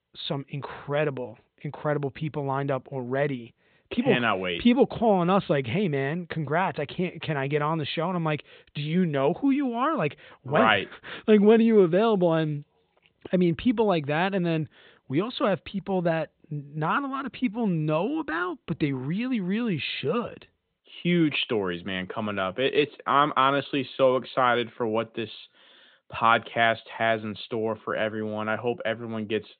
some incredible, incredible people lined up already. People, cannot wait. People calling us, like, hey, man, congrats. I can't, can I get on the show? And I'm like, do you know who you are? Like, when, right. like, when are you available? And I mean, people like that. And then, we also have people that not a lot of people know about, but they really, really should. Huge stories, man, coming up. It's I'm honestly so excited for what this podcast has in store for everyone. I hope everyone gets